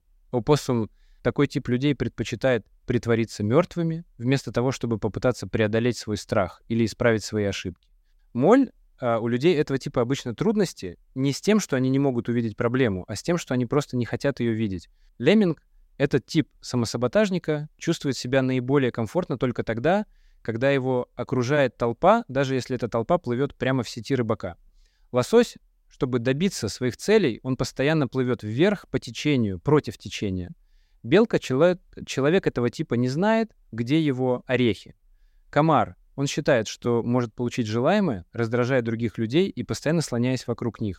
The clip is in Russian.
Опоссум, такой тип людей предпочитает притвориться мертвыми, вместо того, чтобы попытаться преодолеть свой страх или исправить свои ошибки. Моль, у людей этого типа обычно трудности не с тем, что они не могут увидеть проблему, а с тем, что они просто не хотят ее видеть. Лемминг, этот тип самосаботажника, чувствует себя наиболее комфортно только тогда, когда его окружает толпа, даже если эта толпа плывет прямо в сети рыбака. Лосось, чтобы добиться своих целей, он постоянно плывет вверх по течению, против течения. Белка, человек, человек этого типа не знает, где его орехи. Комар. Он считает, что может получить желаемое, раздражая других людей и постоянно слоняясь вокруг них.